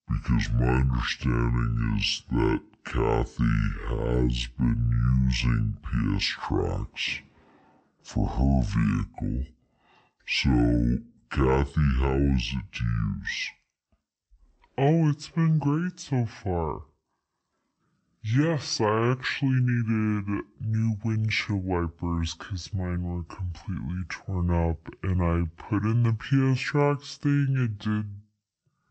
because my understanding is that kathy has been using ps tracks for her vehicle so kathy how is it to use oh it's been great so far yes i actually needed new windshield wipers because mine were completely torn up and i put in the ps tracks thing it did